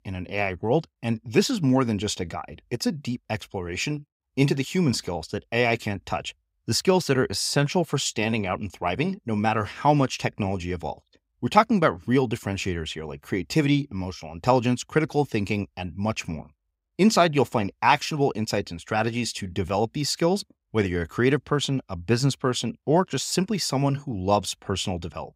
in an AI World. And this is more than just a guide. It's a deep exploration into the human skills that AI can't touch, the skills that are essential for standing out and thriving, no matter how much technology evolves. We're talking about real differentiators here like creativity, emotional intelligence, critical thinking, and much more. Inside, you'll find actionable insights and strategies to develop these skills, whether you're a creative person, a business person, or just simply someone who loves personal